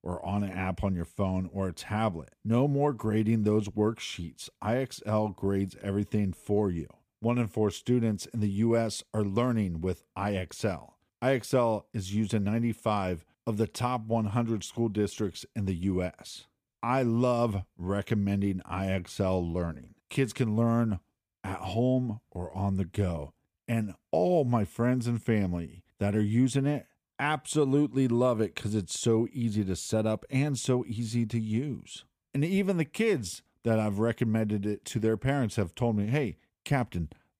or on an app on your phone or a tablet no more grading those worksheets ixl grades everything for you one in four students in the u.s are learning with ixl ixl is used in 95 of the top 100 school districts in the u.s i love recommending ixl learning kids can learn at home or on the go. And all my friends and family that are using it absolutely love it because it's so easy to set up and so easy to use. And even the kids that I've recommended it to their parents have told me hey, Captain,